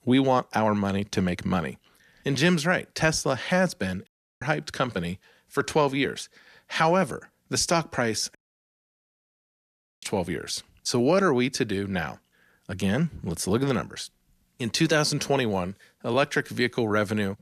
We want our money to make money. And Jim's right. Tesla has been overhyped company for 12 years. However, the stock price those 12 years. So, what are we to do now? Again, let's look at the numbers. In 2021, electric vehicle revenue